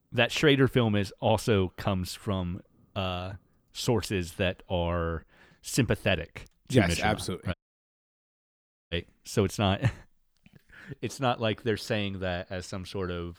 that Schrader film is also comes from uh sources that are sympathetic Yes, Mishira, absolutely. Right. So it's not it's not like they're saying that as some sort of